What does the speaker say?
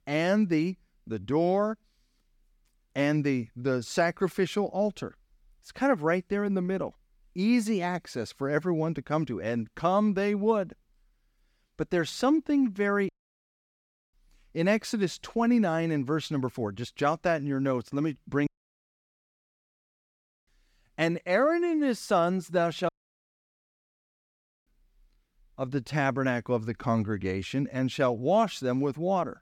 and the, the door and the, the sacrificial altar. It's kind of right there in the middle. Easy access for everyone to come to. And come they would. But there's something very In Exodus 29 and verse number four, just jot that in your notes. Let me bring And Aaron and his sons thou shalt of the tabernacle of the congregation, and shall wash them with water.